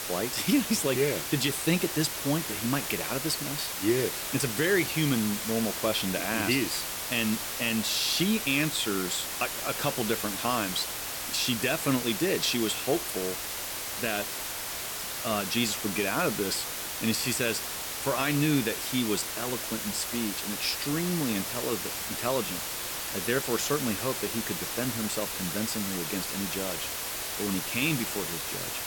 plight? you know, he's like, yeah. did you think at this point that he might get out of this mess? Yeah, it's a very human, normal question to ask. And and she answers a, a couple different times. She definitely did. She was hopeful that uh, Jesus would get out of this. And she says, "For I knew that he was eloquent in speech and extremely intel- intelligent." i therefore certainly hoped that he could defend himself convincingly against any judge but when he came before his judge